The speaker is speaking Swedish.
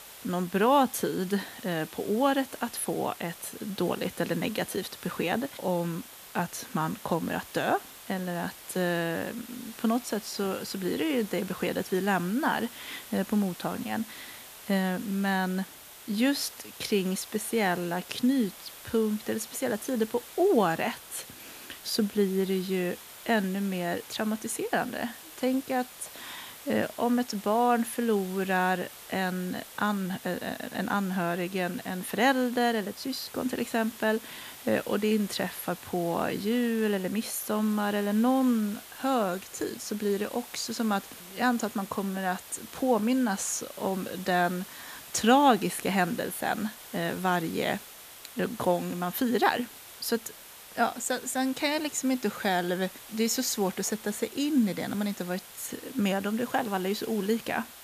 någon bra tid eh, på året att få ett dåligt eller negativt besked om att man kommer att dö eller att eh, på något sätt så, så blir det ju det beskedet vi lämnar eh, på mottagningen. Eh, men just kring speciella knutpunkter, speciella tider på året så blir det ju ännu mer traumatiserande. Tänk att eh, om ett barn förlorar en, an, en anhörig en, en förälder eller ett syskon, till exempel eh, och det inträffar på jul eller midsommar eller någon högtid så blir det också som att... att man kommer att påminnas om den tragiska händelsen eh, varje gång man firar. Så att, Ja, så, sen kan jag liksom inte själv... Det är så svårt att sätta sig in i det när man inte har varit med om det själv. alla är ju så olika.